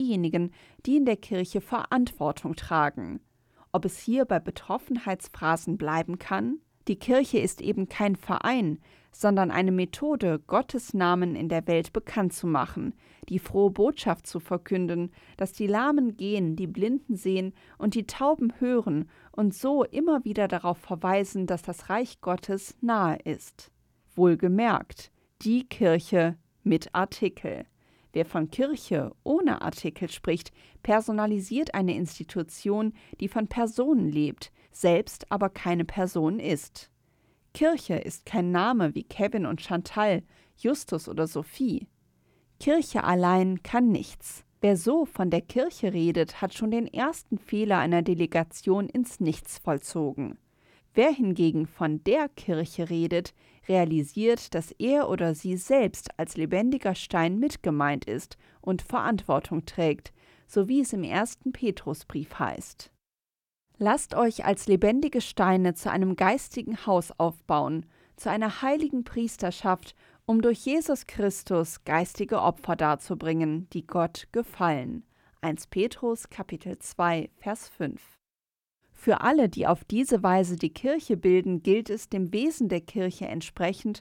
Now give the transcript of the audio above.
die in der Kirche Verantwortung tragen. Ob es hier bei Betroffenheitsphrasen bleiben kann? Die Kirche ist eben kein Verein sondern eine Methode, Gottes Namen in der Welt bekannt zu machen, die frohe Botschaft zu verkünden, dass die Lahmen gehen, die Blinden sehen und die Tauben hören und so immer wieder darauf verweisen, dass das Reich Gottes nahe ist. Wohlgemerkt, die Kirche mit Artikel. Wer von Kirche ohne Artikel spricht, personalisiert eine Institution, die von Personen lebt, selbst aber keine Person ist. Kirche ist kein Name wie Kevin und Chantal, Justus oder Sophie. Kirche allein kann nichts. Wer so von der Kirche redet, hat schon den ersten Fehler einer Delegation ins Nichts vollzogen. Wer hingegen von der Kirche redet, realisiert, dass er oder sie selbst als lebendiger Stein mitgemeint ist und Verantwortung trägt, so wie es im ersten Petrusbrief heißt. Lasst euch als lebendige Steine zu einem geistigen Haus aufbauen, zu einer heiligen Priesterschaft, um durch Jesus Christus geistige Opfer darzubringen, die Gott gefallen. 1 Petrus, Kapitel 2, Vers 5 Für alle, die auf diese Weise die Kirche bilden, gilt es, dem Wesen der Kirche entsprechend,